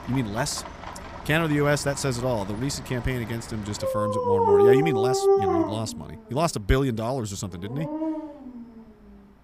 You mean less? Canada, or the US—that says it all. The recent campaign against him just affirms it more and more. Yeah, you mean less. you know—he lost money. He lost a billion dollars or something, didn't he?